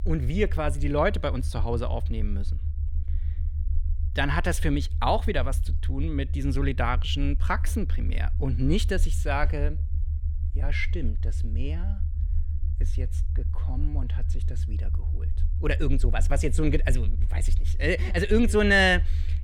und wir quasi die Leute bei uns zu Hause aufnehmen müssen. Dann hat das für mich auch wieder was zu tun mit diesen solidarischen Praxen primär und nicht dass ich sage, ja, stimmt, das Meer ist jetzt gekommen und hat sich das wiedergeholt oder irgend sowas, was jetzt so ein, also weiß ich nicht, also irgend so eine